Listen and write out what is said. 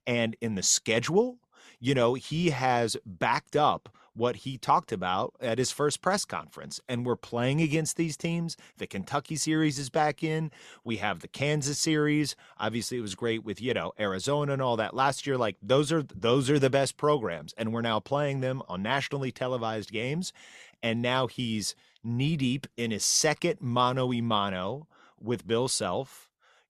and in the schedule you know he has backed up what he talked about at his first press conference and we're playing against these teams the Kentucky series is back in we have the Kansas series obviously it was great with you know Arizona and all that last year like those are those are the best programs and we're now playing them on nationally televised games and now he's knee deep in his second mano imano with Bill self